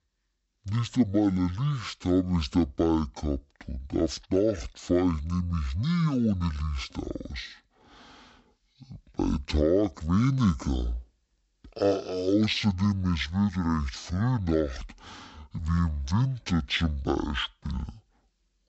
Nicht einmal ein Licht habe ich dabei gehabt. Und auf Nacht fahre ich nämlich nie ohne Licht aus. Bei Tag weniger. Außerdem, es wird recht früh Nacht, wie im Winter zum Beispiel.